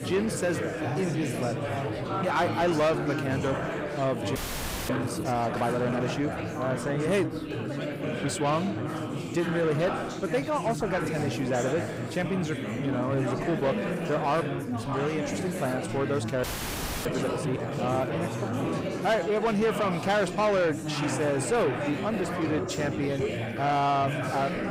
Jim says that in his letter. Yeah, I, I loved the candor." Of Jim's uh, goodbye letter in that issue, uh, saying, "Hey, we swung, didn't really hit, but they got, also got ten issues out of it. Champions are, you know, it was a cool book. There are some really interesting plans for those characters that we'll see uh, in the next couple months." All right, we have one here from Karis Pollard. She says, "So the undisputed champion,